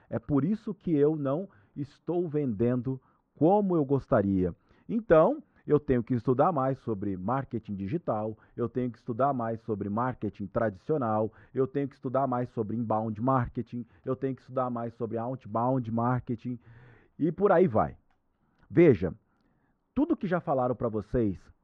É por isso que eu não estou vendendo. Como eu gostaria. Então, eu tenho que estudar mais sobre marketing digital, eu tenho que estudar mais sobre marketing tradicional, eu tenho que estudar mais sobre inbound marketing, eu tenho que estudar mais sobre outbound marketing e por aí vai. Veja, tudo que já falaram para vocês